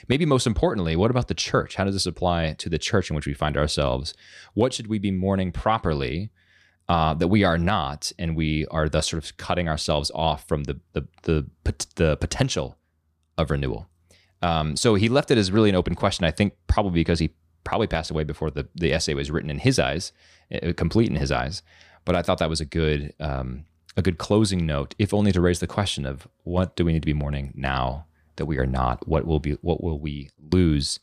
Maybe most importantly, what about the church? How does this apply to the church in which we find ourselves? What should we be mourning properly uh, that we are not, and we are thus sort of cutting ourselves off from the the the, the, the potential of renewal? Um, so he left it as really an open question. I think probably because he. Probably passed away before the, the essay was written in his eyes, complete in his eyes. But I thought that was a good um, a good closing note, if only to raise the question of what do we need to be mourning now that we are not? What will be? What will we lose